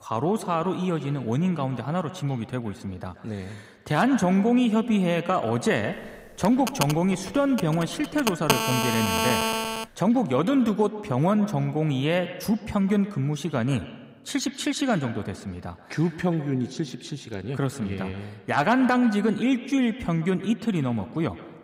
이어지는 원인 가운데 하나로 지목이 되고 있습니다 네. 대한 전공의 협의회가 어제 전국 전공의 수련병원 실태조사를 공개를 했는데 전국 (82곳) 병원 전공의의주 평균 근무시간이 77시간 정도 됐습니다. 규평균이 77시간이요? 그렇습니다. 예. 야간 당직은 일주일 평균 이틀이 넘었고요.